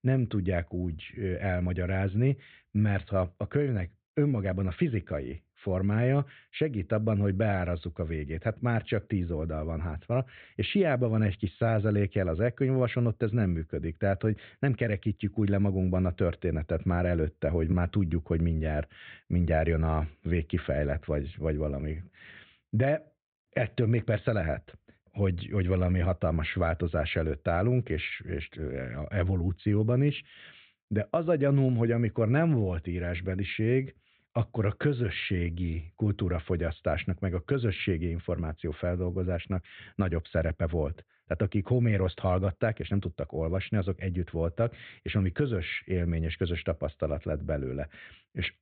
nem tudják úgy elmagyarázni, mert ha a könyvnek önmagában a fizikai formája segít abban, hogy beárazzuk a végét. Hát már csak tíz oldal van hátra, és hiába van egy kis százalékjel az elkönyvóvason, ott ez nem működik. Tehát, hogy nem kerekítjük úgy le magunkban a történetet már előtte, hogy már tudjuk, hogy mindjárt, mindjárt jön a végkifejlet, vagy, vagy valami. De ettől még persze lehet. Hogy, hogy valami hatalmas változás előtt állunk, és, és evolúcióban is. De az a gyanúm, hogy amikor nem volt írásbeliség, akkor a közösségi kultúrafogyasztásnak, meg a közösségi információ feldolgozásnak nagyobb szerepe volt. Tehát akik homéroszt hallgatták és nem tudtak olvasni, azok együtt voltak, és ami közös élmény és közös tapasztalat lett belőle. És